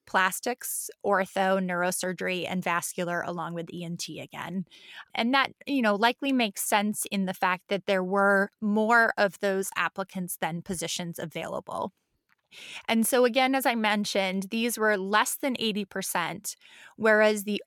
plastics ortho neurosurgery and vascular along with ent again and that you know likely makes sense in the fact that there were more of those applicants than positions available and so, again, as I mentioned, these were less than 80%, whereas the